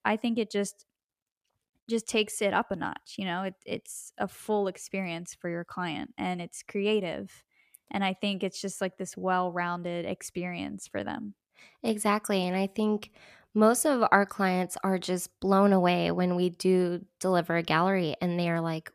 i think it just just takes it up a notch you know it, it's a full experience for your client and it's creative and i think it's just like this well-rounded experience for them exactly and i think most of our clients are just blown away when we do deliver a gallery and they are like